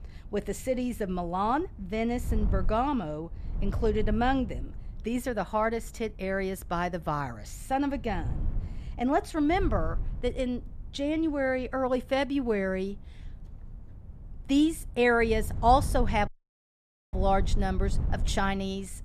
with the cities of Milan, Venice, and Bergamo included among them. These are the hardest hit areas by the virus. Son of a gun. And let's remember that in January, early February, these areas also have large numbers of Chinese